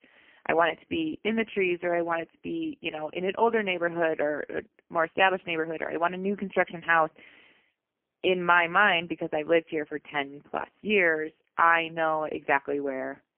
i want it to be in the trees or i want it to be you know in an older neighborhood or a more established neighborhood or i want a new construction house in my mind because i've lived here for 10 plus years i know exactly where